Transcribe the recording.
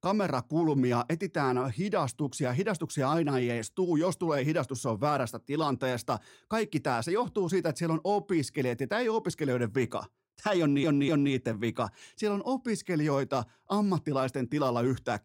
kamerakulmia, etitään hidastuksia, hidastuksia aina ei edes tuu. jos tulee hidastus, se on väärästä tilanteesta, kaikki tämä, se johtuu siitä, että siellä on opiskelijat, ja tämä ei ole opiskelijoiden vika. Tämä ei ole niiden vika. Siellä on opiskelijoita ammattilaisten tilalla